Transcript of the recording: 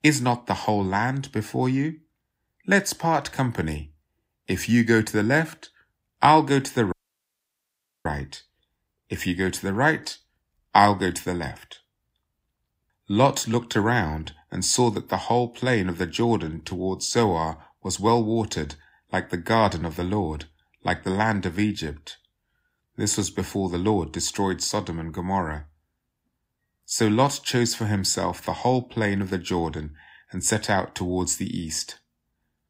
Is not the whole land before you? Let's part company. If you go to the left, I'll go to the right. If you go to the right, I'll go to the left. Lot looked around and saw that the whole plain of the Jordan towards Zoar was well watered, like the garden of the Lord, like the land of Egypt. This was before the Lord destroyed Sodom and Gomorrah. So Lot chose for himself the whole plain of the Jordan and set out towards the east.